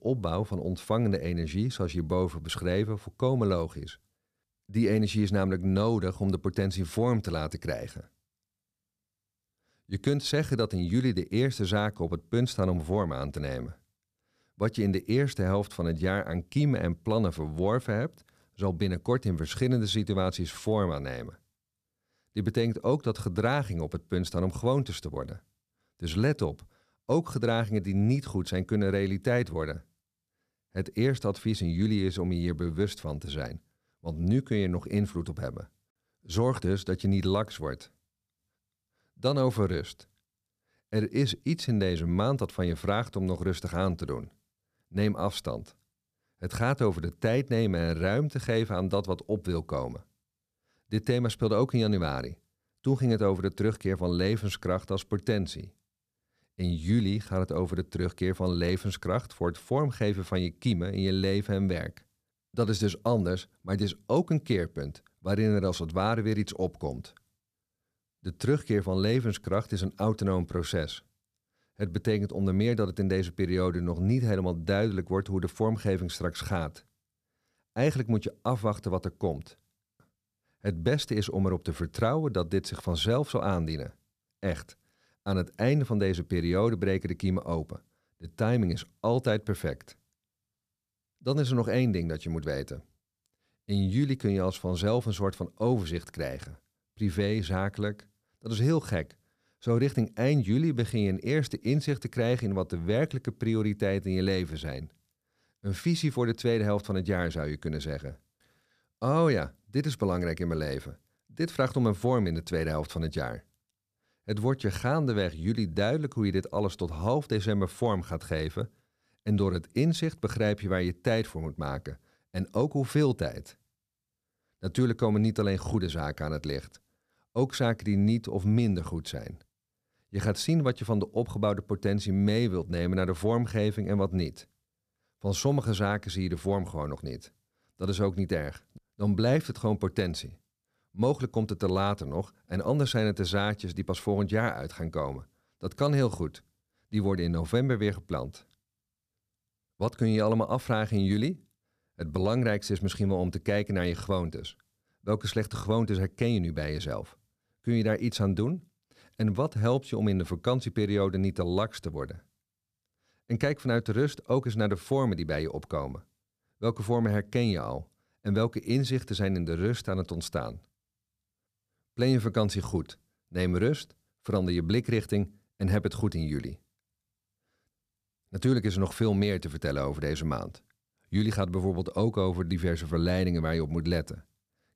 opbouw van ontvangende energie zoals hierboven beschreven volkomen logisch. Die energie is namelijk nodig om de potentie vorm te laten krijgen. Je kunt zeggen dat in juli de eerste zaken op het punt staan om vorm aan te nemen. Wat je in de eerste helft van het jaar aan kiemen en plannen verworven hebt, zal binnenkort in verschillende situaties vorm aannemen. Dit betekent ook dat gedragingen op het punt staan om gewoontes te worden. Dus let op, ook gedragingen die niet goed zijn kunnen realiteit worden. Het eerste advies in juli is om je hier bewust van te zijn, want nu kun je er nog invloed op hebben. Zorg dus dat je niet laks wordt. Dan over rust. Er is iets in deze maand dat van je vraagt om nog rustig aan te doen. Neem afstand. Het gaat over de tijd nemen en ruimte geven aan dat wat op wil komen. Dit thema speelde ook in januari. Toen ging het over de terugkeer van levenskracht als potentie. In juli gaat het over de terugkeer van levenskracht voor het vormgeven van je kiemen in je leven en werk. Dat is dus anders, maar het is ook een keerpunt waarin er als het ware weer iets opkomt. De terugkeer van levenskracht is een autonoom proces. Het betekent onder meer dat het in deze periode nog niet helemaal duidelijk wordt hoe de vormgeving straks gaat. Eigenlijk moet je afwachten wat er komt. Het beste is om erop te vertrouwen dat dit zich vanzelf zal aandienen. Echt, aan het einde van deze periode breken de kiemen open. De timing is altijd perfect. Dan is er nog één ding dat je moet weten. In juli kun je als vanzelf een soort van overzicht krijgen. Privé, zakelijk. Dat is heel gek. Zo richting eind juli begin je een eerste inzicht te krijgen in wat de werkelijke prioriteiten in je leven zijn. Een visie voor de tweede helft van het jaar zou je kunnen zeggen. Oh ja, dit is belangrijk in mijn leven. Dit vraagt om een vorm in de tweede helft van het jaar. Het wordt je gaandeweg jullie duidelijk hoe je dit alles tot half december vorm gaat geven. En door het inzicht begrijp je waar je tijd voor moet maken. En ook hoeveel tijd. Natuurlijk komen niet alleen goede zaken aan het licht. Ook zaken die niet of minder goed zijn. Je gaat zien wat je van de opgebouwde potentie mee wilt nemen naar de vormgeving en wat niet. Van sommige zaken zie je de vorm gewoon nog niet. Dat is ook niet erg. Dan blijft het gewoon potentie. Mogelijk komt het er later nog en anders zijn het de zaadjes die pas volgend jaar uit gaan komen. Dat kan heel goed. Die worden in november weer geplant. Wat kun je je allemaal afvragen in juli? Het belangrijkste is misschien wel om te kijken naar je gewoontes. Welke slechte gewoontes herken je nu bij jezelf? Kun je daar iets aan doen? En wat helpt je om in de vakantieperiode niet te laks te worden? En kijk vanuit de rust ook eens naar de vormen die bij je opkomen. Welke vormen herken je al? En welke inzichten zijn in de rust aan het ontstaan? Plan je vakantie goed, neem rust, verander je blikrichting en heb het goed in juli. Natuurlijk is er nog veel meer te vertellen over deze maand. Jullie gaat bijvoorbeeld ook over diverse verleidingen waar je op moet letten.